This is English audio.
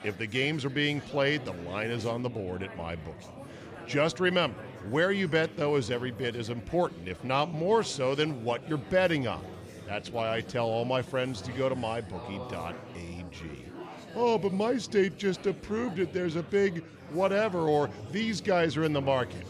If the games are being played, the line is on the board at my bookie. Just remember, where you bet though is every bit as important, if not more so than what you're betting on. That's why I tell all my friends to go to mybookie.ag. Oh, but my state just approved it. There's a big whatever, or these guys are in the market.